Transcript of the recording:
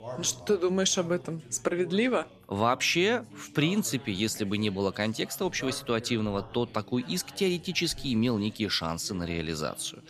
Что ты думаешь об этом? Справедливо? Вообще, в принципе, если бы не было контекста общего ситуативного, то такой иск теоретически имел некие шансы на реализацию.